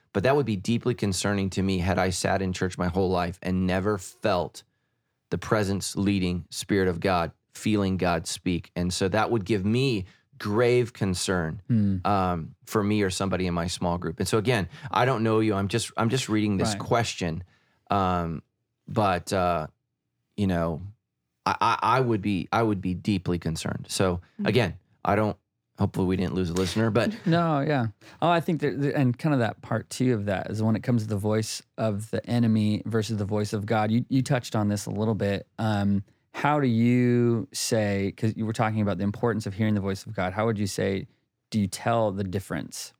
But that would be deeply concerning to me had I sat in church my whole life and never felt the presence leading spirit of God, feeling God speak. And so that would give me grave concern hmm. um, for me or somebody in my small group. And so again, I don't know you. I'm just I'm just reading this right. question, um, but uh, you know. I, I would be I would be deeply concerned. So again, I don't. Hopefully, we didn't lose a listener. But no, yeah. Oh, I think that and kind of that part two of that is when it comes to the voice of the enemy versus the voice of God. You you touched on this a little bit. Um, how do you say? Because you were talking about the importance of hearing the voice of God. How would you say? Do you tell the difference?